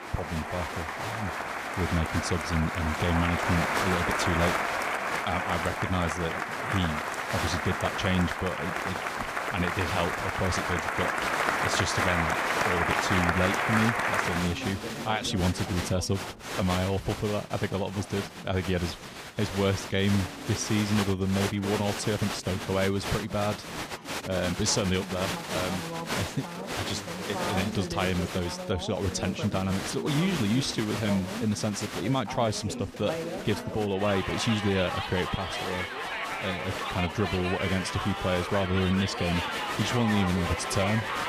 problem Farka, um, with making subs and, and game management a little bit too late i, I recognize that he obviously did that change but it, it and it did help of course it did but it's just again like all a bit too late for me. That's the only issue. I actually wanted Ru subbed. Am I awful for that? I think a lot of us did. I think he had his, his worst game this season, other than maybe one or two. I think Stoke away was pretty bad, um, but it's certainly up there. Um, I just it, and it does tie in with those those sort of retention dynamics that we're usually used to with him. In the sense that he might try some stuff that gives the ball away, but it's usually a, a create pass or a, a, a kind of dribble against a few players. Rather than in this game, he just wasn't even able to turn.